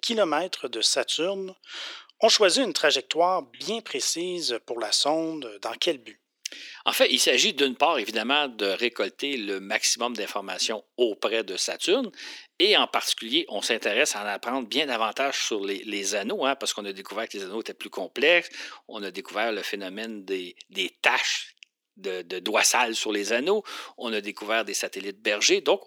km de Saturne. On choisit une trajectoire bien précise pour la sonde. Dans quel but? En fait, il s'agit d'une part évidemment de récolter le maximum d'informations auprès de Saturne et en particulier on s'intéresse à en apprendre bien davantage sur les, les anneaux hein, parce qu'on a découvert que les anneaux étaient plus complexes. On a découvert le phénomène des, des tâches. De, de doigts sales sur les anneaux. On a découvert des satellites bergers. Donc,